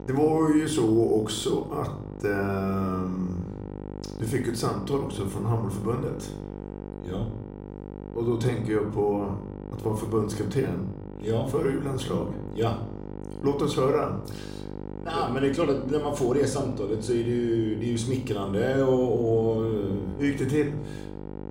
Det var ju så också att äh, du fick ett samtal också från Hammarförbundet Ja. Och då tänker jag på att vara förbundskapten ja. för u Ja. Låt oss höra. Nej, men Det är klart att när man får det samtalet så är det ju, det är ju smickrande. Och, och... Hur gick det till?